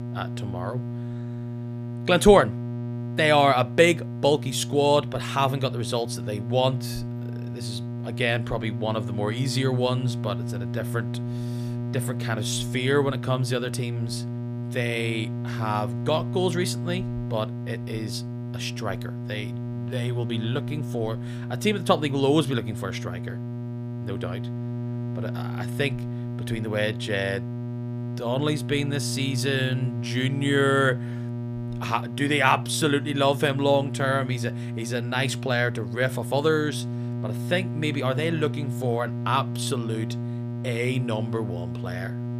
uh tomorrow. Glentoran, they are a big bulky squad, but haven't got the results that they want. This is again probably one of the more easier ones, but it's in a different, different kind of sphere when it comes to the other teams. They have got goals recently, but it is. A striker. They they will be looking for a team at the top league will always be looking for a striker, no doubt. But I, I think between the way uh, Donnelly's been this season, Junior, ha, do they absolutely love him long term? He's a he's a nice player to riff off others. But I think maybe are they looking for an absolute A number one player?